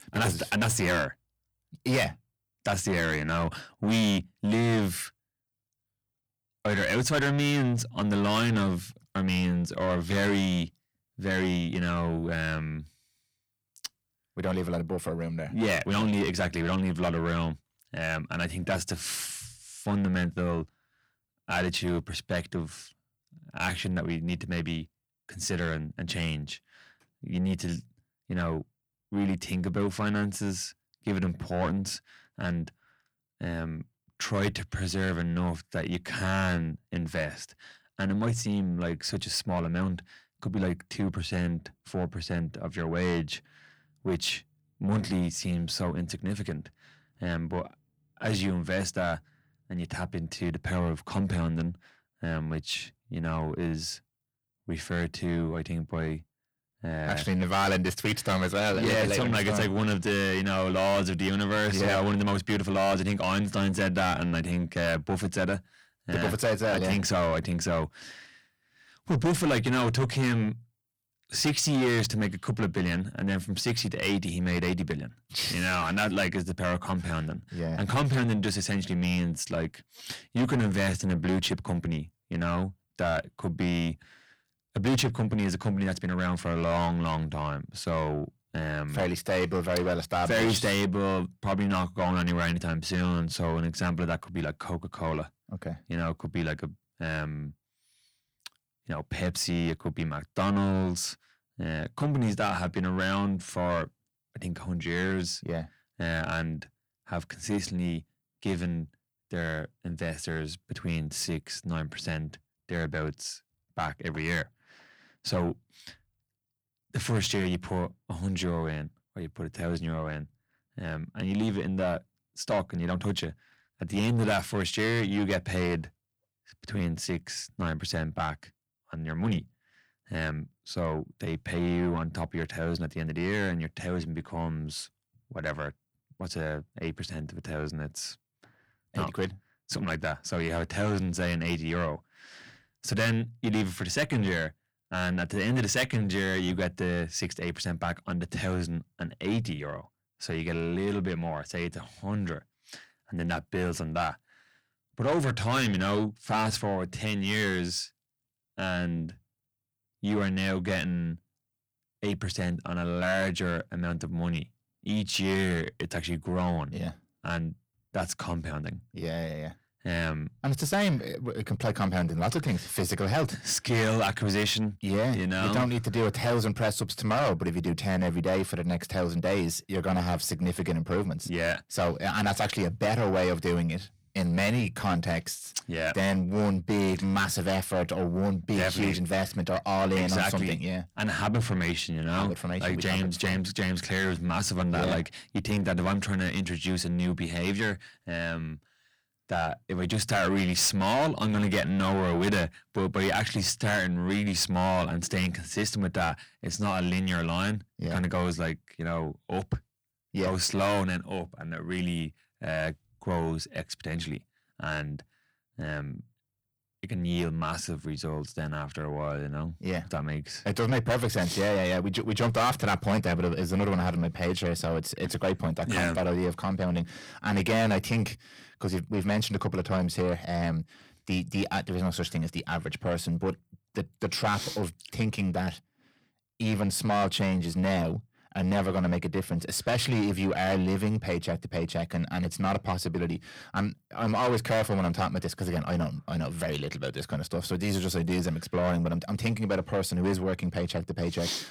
and that's the error. Yeah, that's the error. You know, we live. Either outside our means on the line of our means or very, very, you know, um, we don't leave a lot of buffer room there. Yeah, we only exactly we don't leave a lot of room. Um, and I think that's the f- fundamental attitude, perspective action that we need to maybe consider and, and change. You need to, you know, really think about finances, give it importance and um Try to preserve enough that you can invest, and it might seem like such a small amount. It could be like two percent, four percent of your wage, which monthly seems so insignificant. Um, but as you invest that, and you tap into the power of compounding, um, which you know is referred to, I think by. Uh, actually Naval in this tweet storm as well yeah it's something like time. it's like one of the you know laws of the universe Yeah, you know, one of the most beautiful laws I think Einstein said that and I think uh, Buffett said it uh, the Buffett said it I well, yeah. think so I think so well Buffett like you know it took him 60 years to make a couple of billion and then from 60 to 80 he made 80 billion you know and that like is the power of compounding yeah. and compounding just essentially means like you can invest in a blue chip company you know that could be a blue chip company is a company that's been around for a long, long time. So, um, fairly stable, very well established, very stable, probably not going anywhere anytime soon. So, an example of that could be like Coca Cola. Okay. You know, it could be like a, um, you know, Pepsi. It could be McDonald's. Uh, companies that have been around for, I think, hundred years. Yeah. Uh, and have consistently given their investors between six nine percent thereabouts back every year. So the first year you put a hundred euro in or you put a thousand euro in um, and you leave it in that stock and you don't touch it. At the end of that first year, you get paid between six, nine percent back on your money. Um, so they pay you on top of your thousand at the end of the year and your thousand becomes whatever. What's a eight percent of a thousand? It's not, 80 quid. something like that. So you have a thousand, say an 80 euro. So then you leave it for the second year. And at the end of the second year, you get the six to eight percent back on the thousand and eighty euro. So you get a little bit more, say it's a hundred, and then that builds on that. But over time, you know, fast forward ten years and you are now getting eight percent on a larger amount of money. Each year it's actually grown. Yeah. And that's compounding. Yeah, yeah, yeah. Um, and it's the same. It can play compound in lots of things: physical health, skill acquisition. Yeah, you know, you don't need to do a thousand press ups tomorrow, but if you do ten every day for the next thousand days, you're gonna have significant improvements. Yeah. So, and that's actually a better way of doing it in many contexts. Yeah. Than one big massive effort or one big Definitely. huge investment or all in exactly. on something. Yeah. And habit formation, you know, formation, like James James, James James James Clear is massive on that. Yeah. Like, you think that if I'm trying to introduce a new behavior, um that if i just start really small i'm going to get nowhere with it but by actually starting really small and staying consistent with that it's not a linear line it yeah. kind of goes like you know up yeah. go slow and then up and it really uh, grows exponentially and um, it can yield massive results then after a while you know yeah if that makes it does make perfect sense yeah yeah yeah we ju- we jumped off to that point there but there's another one i had on my page here so it's it's a great point that, yeah. comp- that idea of compounding and again i think because we've mentioned a couple of times here, um, the the uh, there is no such thing as the average person, but the the trap of thinking that even small changes now are never going to make a difference, especially if you are living paycheck to paycheck and and it's not a possibility. And I'm always careful when I'm talking about this because again, I know I know very little about this kind of stuff, so these are just ideas I'm exploring. But am I'm, I'm thinking about a person who is working paycheck to paycheck.